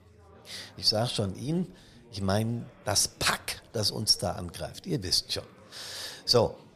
Ich sage schon ihn, ich meine das Pack, das uns da angreift. Ihr wisst schon. So,